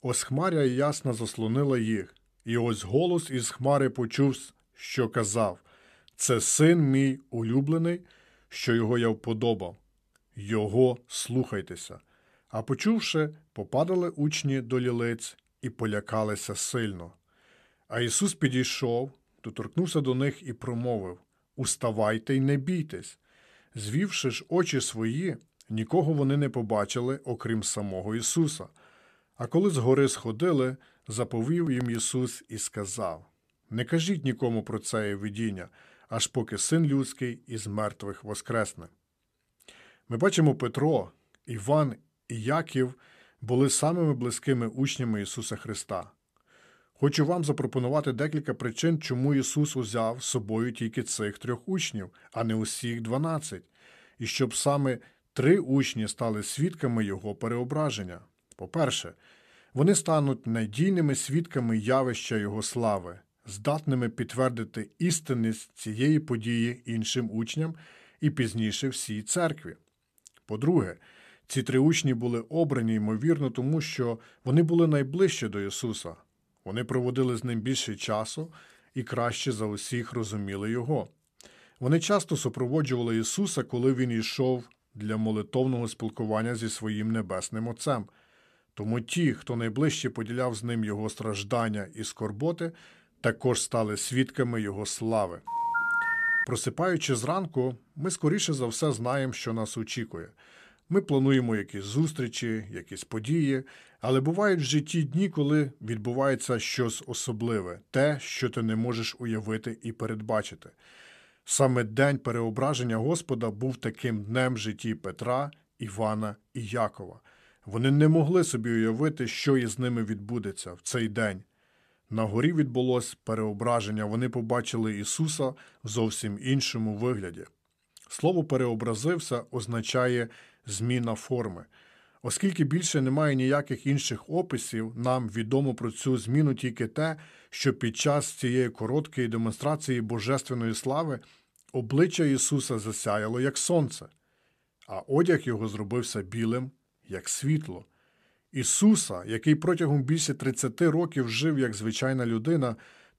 ось Хмаря ясно заслонила їх, і ось голос із Хмари почув, що казав. Це син мій, улюблений, що Його я вподобав, Його слухайтеся. А почувши, попадали учні до лілець і полякалися сильно. А Ісус підійшов, доторкнувся до них і промовив Уставайте й не бійтесь, звівши ж очі свої, нікого вони не побачили, окрім самого Ісуса. А коли згори сходили, заповів їм Ісус і сказав Не кажіть нікому про це видіння. Аж поки син людський із мертвих воскресне. Ми бачимо Петро, Іван і Яків були самими близькими учнями Ісуса Христа. Хочу вам запропонувати декілька причин, чому Ісус узяв з собою тільки цих трьох учнів, а не усіх дванадцять, і щоб саме три учні стали свідками Його переображення. По-перше, вони стануть надійними свідками явища Його слави. Здатними підтвердити істинність цієї події іншим учням і пізніше всій церкві. По друге, ці три учні були обрані ймовірно, тому що вони були найближче до Ісуса, вони проводили з ним більше часу і краще за усіх розуміли Його. Вони часто супроводжували Ісуса, коли він йшов для молитовного спілкування зі своїм небесним Отцем. Тому ті, хто найближче поділяв з ним Його страждання і скорботи, також стали свідками його слави. Просипаючи зранку, ми, скоріше за все, знаємо, що нас очікує. Ми плануємо якісь зустрічі, якісь події, але бувають в житті дні, коли відбувається щось особливе, те, що ти не можеш уявити і передбачити. Саме день переображення Господа був таким днем в житті Петра, Івана і Якова. Вони не могли собі уявити, що із ними відбудеться в цей день. На горі відбулось переображення, вони побачили Ісуса в зовсім іншому вигляді. Слово переобразився означає зміна форми, оскільки більше немає ніяких інших описів, нам відомо про цю зміну тільки те, що під час цієї короткої демонстрації божественної слави обличчя Ісуса засяяло як сонце, а одяг Його зробився білим, як світло. Ісуса, який протягом більше 30 років жив як звичайна людина,